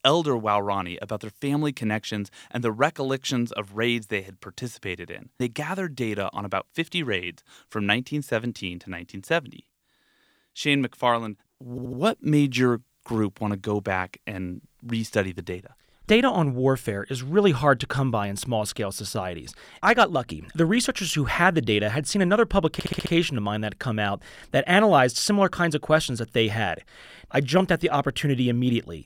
elder Walrani about their family connections and the recollections of raids they had participated in. They gathered data on about 50 raids from 1917 to 1970. Shane McFarland, what made your group want to go back and restudy the data? data on warfare is really hard to come by in small-scale societies i got lucky the researchers who had the data had seen another publication of mine that had come out that analyzed similar kinds of questions that they had i jumped at the opportunity immediately